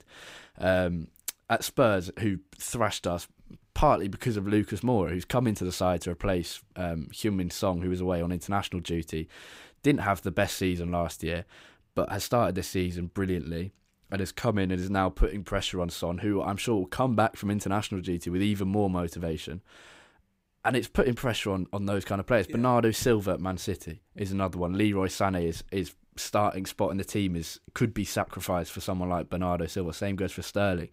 Um, at Spurs, who thrashed us partly because of Lucas Moore, who's come into the side to replace um, Heung-Min Song, who was away on international duty, didn't have the best season last year, but has started this season brilliantly and has come in and is now putting pressure on Son, who I'm sure will come back from international duty with even more motivation. And it's putting pressure on, on those kind of players. Yeah. Bernardo Silva at Man City is another one. Leroy Sané is, is starting spot in the team. is Could be sacrificed for someone like Bernardo Silva. Same goes for Sterling.